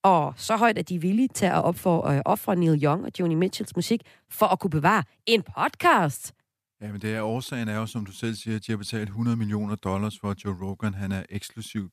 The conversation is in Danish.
og så højt at de villige til at opføre Neil Young og Joni Mitchells musik, for at kunne bevare en podcast? Ja, men det er årsagen er jo, som du selv siger, at de har betalt 100 millioner dollars for, at Joe Rogan han er eksklusiv